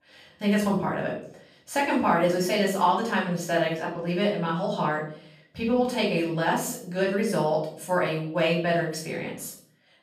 I think that's one part of it. Second part is we say this all the time in aesthetics. I believe it in my whole heart. People will take a less good result for a way better experience.